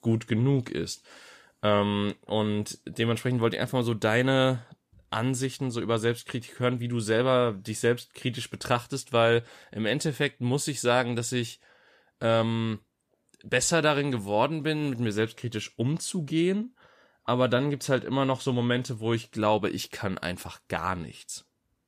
gut genug ist. Ähm, und dementsprechend wollte ich einfach mal so deine Ansichten so über Selbstkritik hören, wie du selber dich selbstkritisch betrachtest, weil im Endeffekt muss ich sagen, dass ich ähm, besser darin geworden bin, mit mir selbstkritisch umzugehen. Aber dann gibt's halt immer noch so Momente, wo ich glaube, ich kann einfach gar nichts.